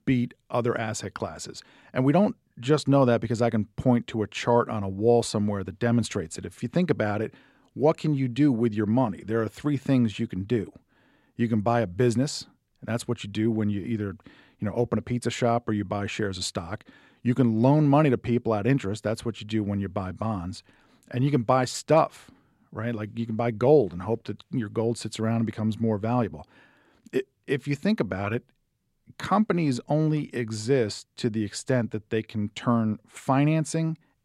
beat other asset classes. And we don't just know that because I can point to a chart on a wall somewhere that demonstrates it. If you think about it, what can you do with your money? There are 3 things you can do. You can buy a business, and that's what you do when you either, you know, open a pizza shop or you buy shares of stock. You can loan money to people at interest. That's what you do when you buy bonds. And you can buy stuff, right? Like you can buy gold and hope that your gold sits around and becomes more valuable. If you think about it, companies only exist to the extent that they can turn financing